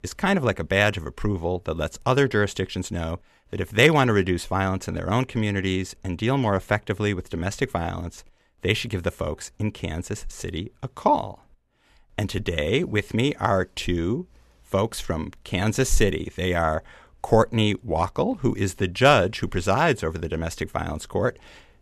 is kind of like a badge of approval that lets other jurisdictions know that if they want to reduce violence in their own communities and deal more effectively with domestic violence, they should give the folks in Kansas City a call. And today, with me are two. Folks from Kansas City. They are Courtney Wackle, who is the judge who presides over the Domestic Violence Court.